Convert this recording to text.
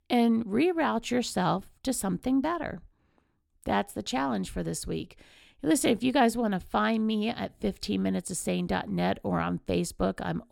and reroute yourself to something better. That's the challenge for this week. Listen, if you guys want to find me at 15 minutesofsanenet or on Facebook, I'm